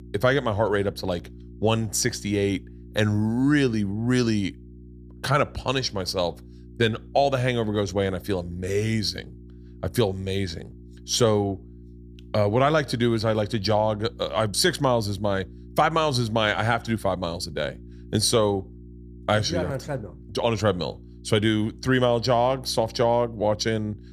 if I get my heart rate up to like 168. And really, really, kind of punish myself, then all the hangover goes away, and I feel amazing. I feel amazing. So, uh, what I like to do is I like to jog. I uh, six miles is my five miles is my. I have to do five miles a day, and so I actually yeah, go on, a treadmill. on a treadmill. So I do three mile jog, soft jog, watching